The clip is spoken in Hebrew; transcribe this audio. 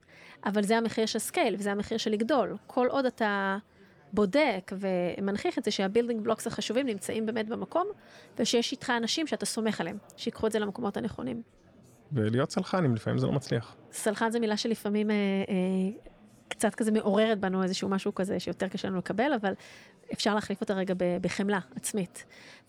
אבל זה המחיר של סקייל, וזה המחיר של לגדול. כל עוד אתה בודק ומנכיח את זה שהבילדינג בלוקס החשובים נמצאים באמת במקום, ושיש איתך אנשים שאתה סומך עליהם, שיקחו את זה למקומות הנכונים. ולהיות סלחן אם לפעמים זה לא מצליח. סלחן זה מילה שלפעמים... אה, אה, קצת כזה מעוררת בנו איזשהו משהו כזה שיותר קשה לנו לקבל, אבל אפשר להחליף אותה רגע ב- בחמלה עצמית.